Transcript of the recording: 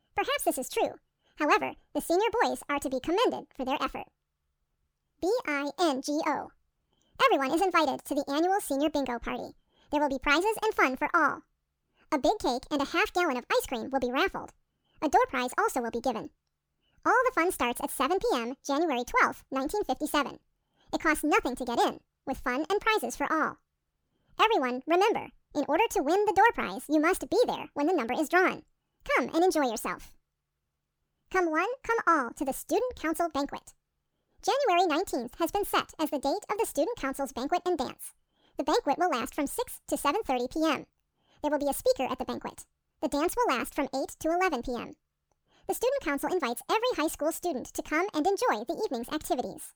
Perhaps this is true. However, the senior boys are to be commended for their effort. B-I-N-G-O. Everyone is invited to the annual senior bingo party. There will be prizes and fun for all. A big cake and a half gallon of ice cream will be raffled. A door prize also will be given. All the fun starts at 7 p.m., January 12, 1957. It costs nothing to get in, with fun and prizes for all. Everyone, remember, in order to win the door prize, you must be there when the number is drawn. Come and enjoy yourself. Come one, come all to the Student Council Banquet. January 19th has been set as the date of the Student Council's banquet and dance. The banquet will last from 6 to 7.30 p.m. There will be a speaker at the banquet. The dance will last from 8 to 11 p.m. The Student Council invites every high school student to come and enjoy the evening's activities.